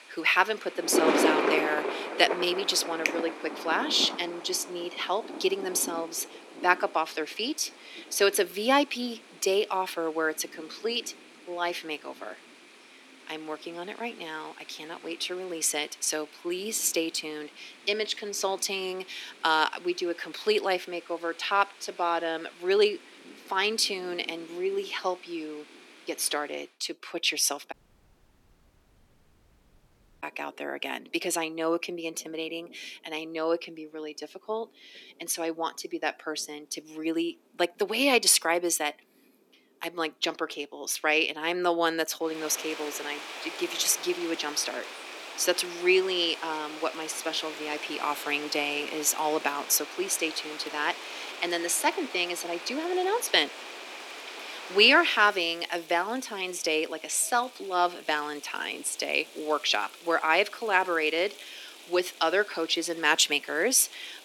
who haven't put themselves out there, that maybe just want a really quick flash and just need help getting themselves back up off their feet. So it's a VIP day offer where it's a complete life makeover. I'm working on it right now. I cannot wait to release it. So please stay tuned. Image consulting, uh, we do a complete life makeover top to bottom, really. Fine tune and really help you get started to put yourself back out there again because I know it can be intimidating and I know it can be really difficult. And so I want to be that person to really like the way I describe is that I'm like jumper cables, right? And I'm the one that's holding those cables and I give you just give you a jump start. So that's really um, what my special VIP offering day is all about. So please stay tuned to that. And then the second thing is that I do have an announcement we are having a valentine's day like a self-love valentine's day workshop where i've collaborated with other coaches and matchmakers